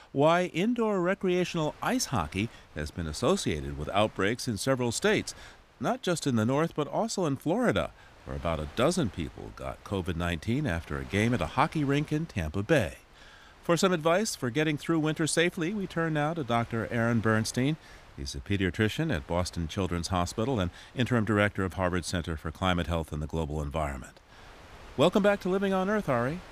why indoor recreational ice hockey has been associated with outbreaks in several states. Not just in the north, but also in Florida, where about a dozen people got COVID 19 after a game at a hockey rink in Tampa Bay. For some advice for getting through winter safely, we turn now to Dr. Aaron Bernstein. He's a pediatrician at Boston Children's Hospital and interim director of Harvard Center for Climate Health and the Global Environment. Welcome back to Living on Earth, Ari.